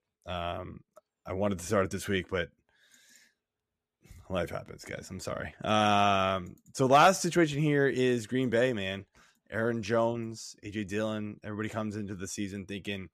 um, I wanted to start it this week, but. Life happens, guys. I'm sorry. Um, so last situation here is Green Bay, man. Aaron Jones, AJ Dillon. Everybody comes into the season thinking